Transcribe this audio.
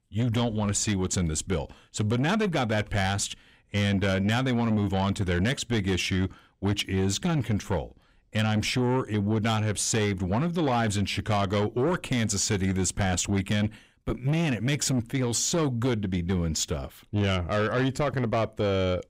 you don't want to see what's in this bill. So, but now they've got that passed. And uh, now they want to move on to their next big issue, which is gun control. And I'm sure it would not have saved one of the lives in Chicago or Kansas City this past weekend. But man, it makes them feel so good to be doing stuff. Yeah. Are, are you talking about the